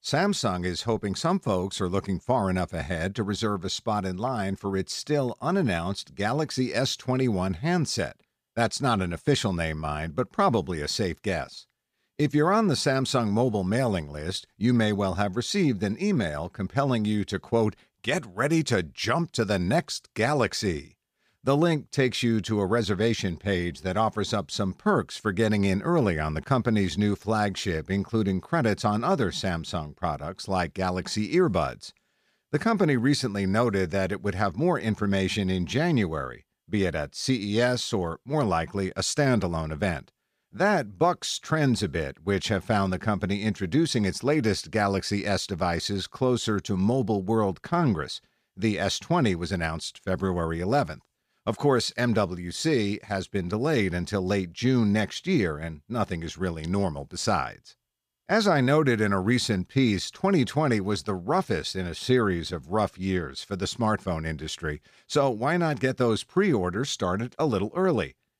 Samsung is hoping some folks are looking far enough ahead to reserve a spot in line for its still unannounced Galaxy S21 handset That's not an official name mind but probably a safe guess If you're on the Samsung mobile mailing list you may well have received an email compelling you to quote Get ready to jump to the next Galaxy the link takes you to a reservation page that offers up some perks for getting in early on the company's new flagship, including credits on other Samsung products like Galaxy Earbuds. The company recently noted that it would have more information in January, be it at CES or, more likely, a standalone event. That bucks trends a bit, which have found the company introducing its latest Galaxy S devices closer to Mobile World Congress. The S20 was announced February 11th. Of course, MWC has been delayed until late June next year, and nothing is really normal besides. As I noted in a recent piece, 2020 was the roughest in a series of rough years for the smartphone industry, so why not get those pre orders started a little early?